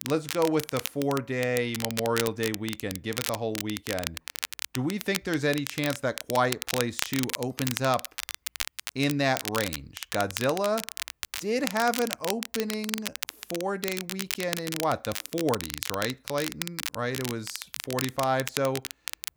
let's go with the four day Memorial Day weekend, give it the whole weekend. Do we think there's any chance that Quiet Place Two opens up in that range? Godzilla did have an opening four-day weekend in what the 40s right clayton right it was 45 so